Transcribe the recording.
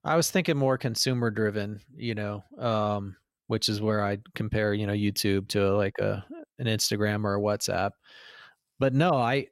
i was thinking more consumer driven you know um, which is where i'd compare you know youtube to a, like a, an instagram or a whatsapp but no i